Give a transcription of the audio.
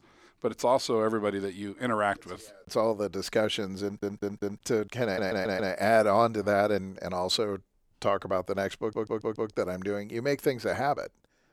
but it's also everybody that you interact with. Yeah, it's all the discussions and to kind of add on to that and, and also talk about the next book that I'm doing. You make things a habit.